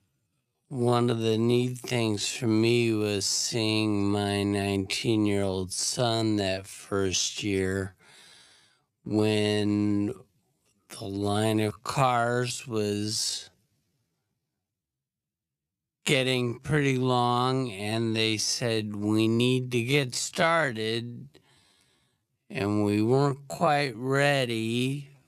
One of the neat things for me was seeing my 19 year old son that first year when the line of cars was getting pretty long and they said, We need to get started. And we weren't quite ready